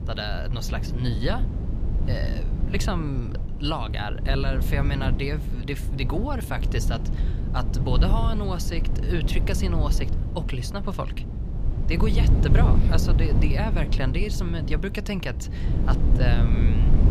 något slags nya Eh, liksom lagar. Eller för jag menar, det, det, det går faktiskt att, att både ha en åsikt, uttrycka sin åsikt och lyssna på folk. Det går jättebra. Alltså det, det är verkligen, det är som, jag brukar tänka att, att